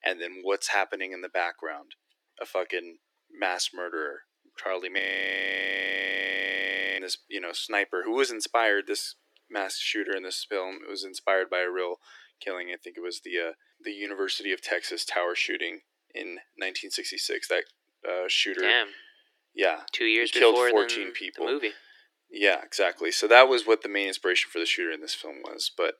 And then what's happening in the background? a fucking mass murderer, Charlie Manson and this, you know, sniper who was inspired this mass shooter in this film, it was inspired by a real killing. I think it was the uh, the University of Texas tower shooting in 1966 that uh shooter. Damn. Yeah. 2 years before killed 14 people. The movie. Yeah, exactly. So that was what the main inspiration for the shooter in this film was, but